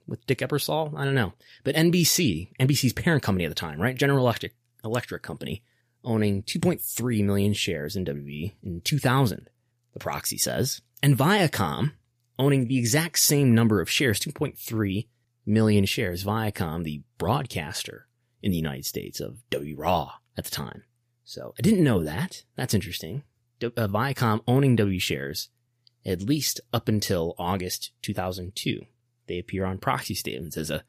with dick Ebersol. I don't know but NBC NBC's parent company at the time right General Electric Electric Company owning 2.3 million shares in WB in 2000 the proxy says and Viacom owning the exact same number of shares 2.3 million shares. Viacom, the broadcaster in the United States of Raw at the time. So I didn't know that. That's interesting. Viacom owning W shares at least up until August 2002. They appear on proxy statements as a,